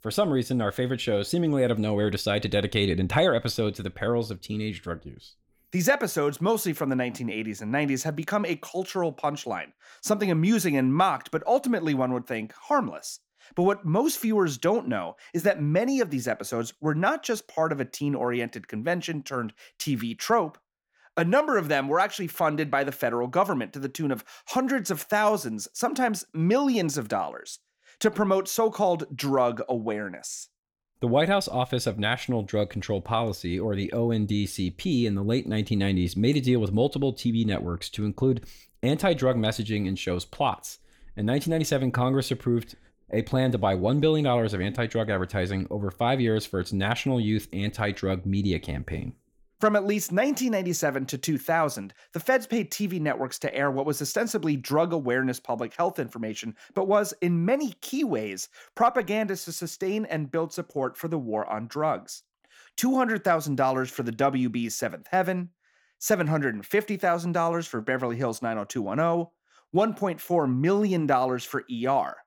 some reason, our favorite shows seemingly out of nowhere decide to dedicate an entire episode to the perils of teenage drug use. These episodes, mostly from the 1980s and 90s, have become a cultural punchline, something amusing and mocked, but ultimately one would think harmless. But what most viewers don't know is that many of these episodes were not just part of a teen-oriented convention turned TV trope. A number of them were actually funded by the federal government to the tune of hundreds of thousands, sometimes millions of dollars, to promote so-called drug awareness. The White House Office of National Drug Control Policy or the ONDCP in the late 1990s made a deal with multiple TV networks to include anti-drug messaging in shows plots. In 1997, Congress approved a plan to buy 1 billion dollars of anti-drug advertising over 5 years for its National Youth Anti-Drug Media Campaign from at least 1997 to 2000 the feds paid tv networks to air what was ostensibly drug awareness public health information but was in many key ways propaganda to sustain and build support for the war on drugs $200000 for the wb's seventh heaven $750000 for beverly hills 90210 $1.4 million for er